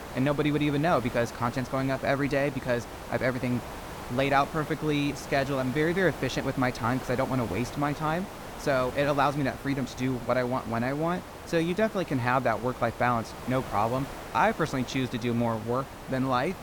and nobody would even know because content's going up every day because I've everything laid out perfectly, scheduled. I'm very, very efficient with my time because I don't want to waste my time. So, it allows me that freedom to do what I want when I want. So, you definitely can have that work life balance, no problem. I personally choose to do more work than life